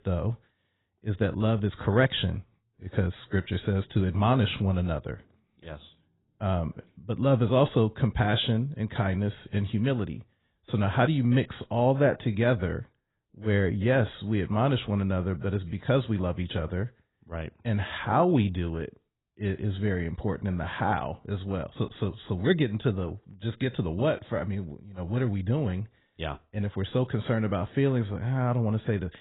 though is that love is correction because scripture says to admonish one another yes um, but love is also compassion and kindness and humility so now how do you mix all that together where yes we admonish one another but it's because we love each other. Right. And how we do it is very important in the how as well. So so so we're getting to the just get to the what for I mean you know what are we doing? Yeah. And if we're so concerned about feelings like ah, I don't want to say this.